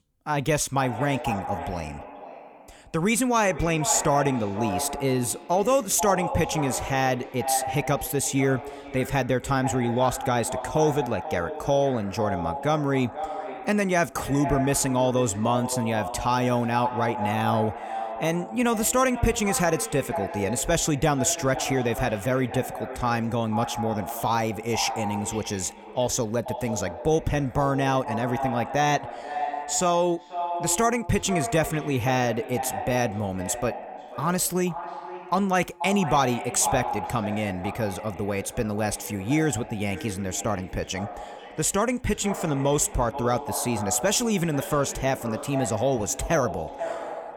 I guess my ranking of blame. The reason why I blame starting the least is although the starting pitching has had its hiccups this year, they've had their times where you lost guys to COVID like Garrett Cole and Jordan Montgomery, and then you have Kluber missing all those months and you have Tyone out right now. And, you know, the starting pitching has had its difficulty, and especially down the stretch here, they've had a very difficult time going much more than five ish innings, which has also led to things like bullpen burnout and everything like that. So, the starting pitching has definitely had its bad moments, but honestly, unlike anybody expected coming in because of the way it's been the last few years with the Yankees and their starting pitching, the starting pitching for the most part throughout the season, especially even in the first half when the team as a whole was terrible,